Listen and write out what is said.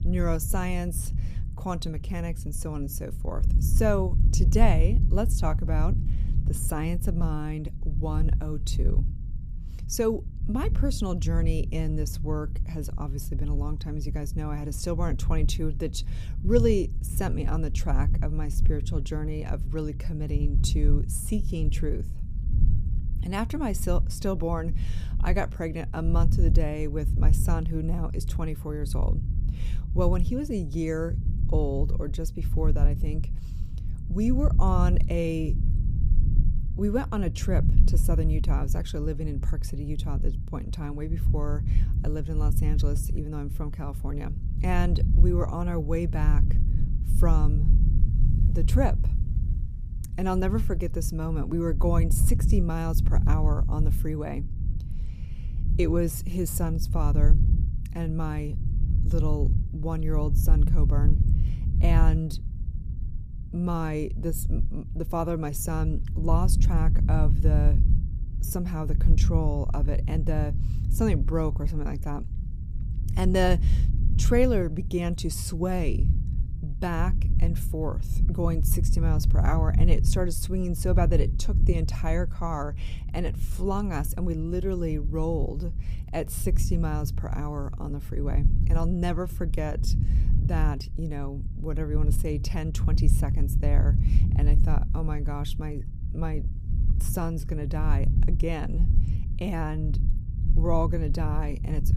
neuroscience quantum mechanics and so on and so forth so today let's talk about the science of mind 102 so my personal journey in this work has obviously been a long time, as you guys know. I had a stillborn at 22 that really sent me on the track of my spiritual journey of really committing to seeking truth. And after my stillborn, I got pregnant a month of the day with my son, who now is 24 years old. Well, when he was a year old, or just before that, I think, we were on a we went on a trip to southern utah i was actually living in park city utah at this point in time way before i lived in los angeles even though i'm from california and we were on our way back from the trip and i'll never forget this moment we were going 60 miles per hour on the freeway it was his son's father and my little one year old son coburn and my this the father of my son lost track of the somehow the control of it and the something broke or something like that and the trailer began to sway back and forth, going 60 miles per hour and it started swinging so bad that it took the entire car and it flung us and we literally rolled at 60 miles per hour on the freeway. And I'll never forget that, you know, whatever you want to say 10, 20 seconds there. and I thought, oh my gosh, my my son's gonna die again. and we're all gonna die and it's